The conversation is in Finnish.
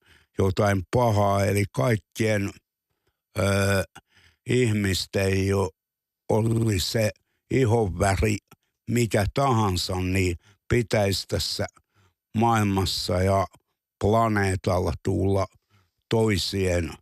jotain pahaa. Eli kaikkien ö, ihmisten jo oli se ihonväri, mikä tahansa, niin pitäisi tässä maailmassa ja planeetalla tulla toisien